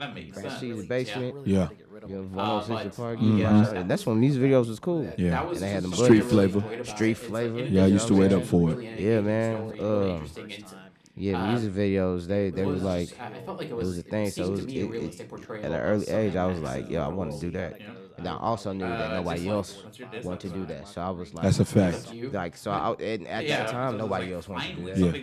rap season the basement. Yeah you know 106 Park, you mm-hmm. watch out, and that's when music videos was cool yeah and they had them street budgets. flavor street flavor yeah you know I used to wait up for it yeah man um uh, yeah music videos they they were like it was a thing so it was it, it, at an early age I was like yeah I want to do that and I also knew that nobody else wanted to do that so i was like that's a fact like so I, and at that time nobody else wanted to do that